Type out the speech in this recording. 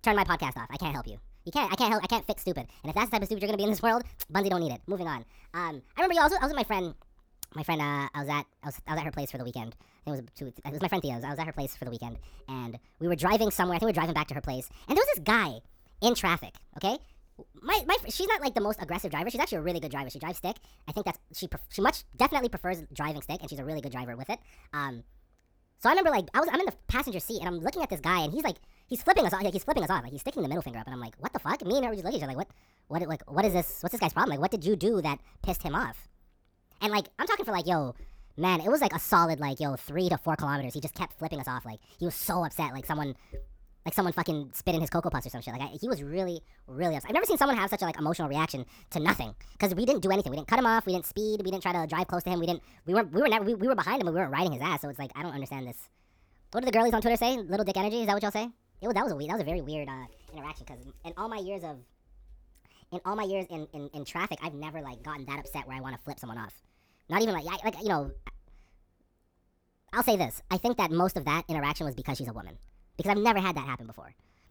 turn my podcast off i can't help you you can't i can't help i can't fix stupid and if that's the type of stupid you're going to be in this world bunzi don't need it moving on um I remember you also I was with my friend my friend uh I was at I was I was at her place for the weekend. I think it was two, it was my friend Theo. I, I was at her place for the weekend and we were driving somewhere. I think we were driving back to her place and there was this guy in traffic, okay? My my she's not like the most aggressive driver. She's actually a really good driver. She drives stick. I think that's she pref- she much definitely prefers driving stick and she's a really good driver with it. Um so I remember like I was I'm in the passenger seat and I'm looking at this guy and he's like he's flipping us off he, like he's flipping us off like he's sticking the middle finger up and I'm like what the fuck me and her we just looking at each other like what what like what is this what's this guy's problem like what did you do that pissed him off And like I'm talking for like yo man it was like a solid like yo 3 to 4 kilometers he just kept flipping us off like he was so upset like someone like someone fucking spit in his cocoa puffs or some shit. Like I, he was really, really upset. I've never seen someone have such a like emotional reaction to nothing, because we didn't do anything. We didn't cut him off. We didn't speed. We didn't try to drive close to him. We didn't. We weren't. We were never. We, we were behind him, but we weren't riding his ass. So it's like I don't understand this. What do the girlies on Twitter say? Little dick energy. Is that what y'all say? It was. That was a we. That was a very weird uh, interaction. Cause in all my years of in all my years in, in, in traffic, I've never like gotten that upset where I want to flip someone off. Not even like I like you know I'll say this. I think that most of that interaction was because she's a woman. Because I've never had that happen before.